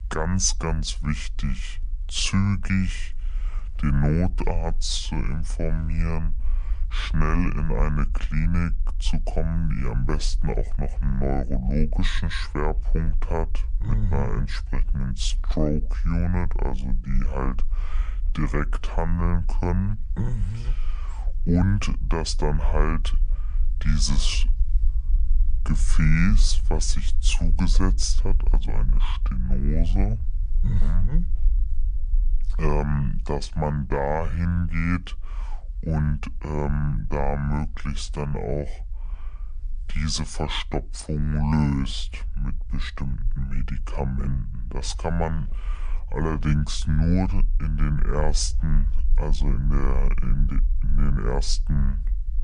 ganz, ganz wichtig, zügig den Notarzt zu informieren, schnell in eine Klinik zu kommen, die am besten auch noch einen neurologischen Schwerpunkt hat, mit mhm. einer entsprechenden Stroke-Unit, also die halt direkt handeln können. Mhm. Und dass dann halt dieses Gefäß, was sich zugesetzt hat, also eine Stenose, mhm. ähm, dass man da hingeht und ähm, da möglichst dann auch... Diese Verstopfung löst mit bestimmten Medikamenten. Das kann man allerdings nur in den ersten, also in, der, in, de, in den ersten